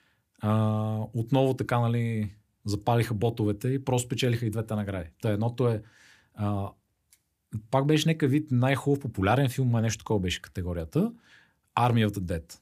а, отново така, нали, запалиха ботовете и просто печелиха и двете награди. Та едното е... А, пак беше нека вид най-хубав популярен филм, а нещо такова беше категорията. Army of the Dead.